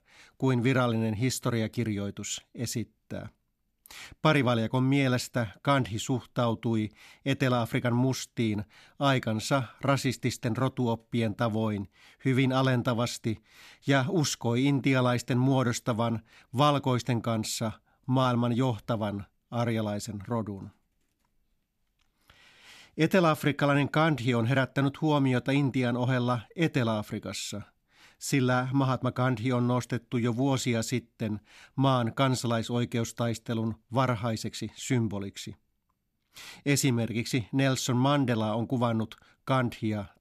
kuin virallinen historiakirjoitus esittää. Parivaljakon mielestä Kandhi suhtautui Etelä-Afrikan mustiin aikansa rasististen rotuoppien tavoin hyvin alentavasti ja uskoi intialaisten muodostavan valkoisten kanssa maailman johtavan arjalaisen rodun. Etelä-Afrikkalainen Gandhi on herättänyt huomiota Intian ohella Etelä-Afrikassa, sillä Mahatma Gandhi on nostettu jo vuosia sitten maan kansalaisoikeustaistelun varhaiseksi symboliksi. Esimerkiksi Nelson Mandela on kuvannut Gandhia